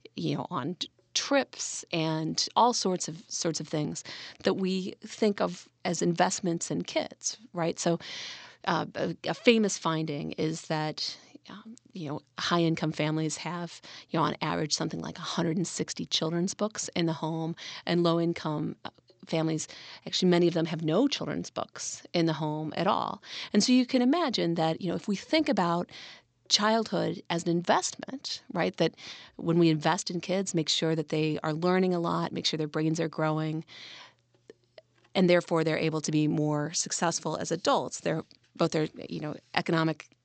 you know on d- trips and all sorts of sorts of things that we think of as investments in kids right so uh, a, a famous finding is that um, you know high income families have you know on average something like 160 children's books in the home and low income families actually many of them have no children's books in the home at all and so you can imagine that you know if we think about childhood as an investment right that when we invest in kids make sure that they are learning a lot make sure their brains are growing and therefore they're able to be more successful as adults they're, both their you know economic